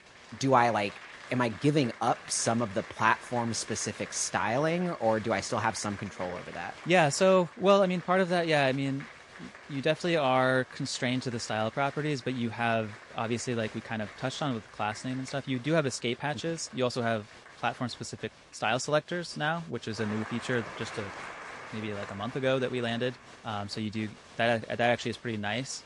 do I, like, Am I giving up some of the platform specific styling or do I still have some control over that? Yeah. So, well, I mean, part of that, yeah, I mean, you definitely are constrained to the style properties, but you have obviously, like we kind of touched on with the class name and stuff, you do have escape hatches. Mm-hmm. You also have platform specific style selectors now, which is a new feature just a maybe like a month ago that we landed. Um, so, you do that. That actually is pretty nice.